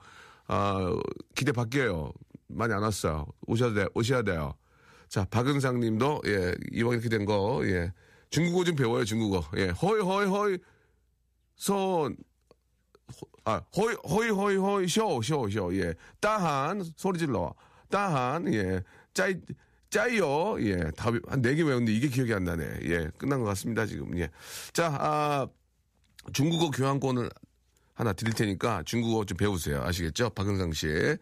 아, 어, 기대 바뀌어요. 많이 안 왔어요. 오셔야 돼요. 오셔야 돼요. 자, 박은상 님도 예. 이왕 이렇게 된거 예. 중국어 좀 배워요, 중국어. 예. 허이 허이 허이. 손 아, 허이 허이 허이 이쇼쇼쇼 예. 따한 소리 질러. 따한 예. 짜 자요 예, 예답한네개외는데 이게 기억이 안 나네 예 끝난 것 같습니다 지금 예자아 중국어 교환권을 하나 드릴 테니까 중국어 좀 배우세요 아시겠죠 박은상